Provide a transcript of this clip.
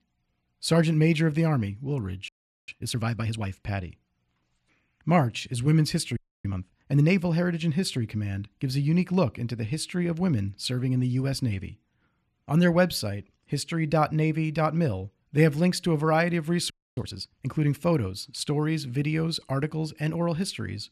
Sergeant Major of the Army, Woolridge, is survived by his wife, Patty. March is Women's History Month, and the Naval Heritage and History Command gives a unique look into the history of women serving in the U.S. Navy. On their website, history.navy.mil, they have links to a variety of resources, including photos, stories, videos, articles, and oral histories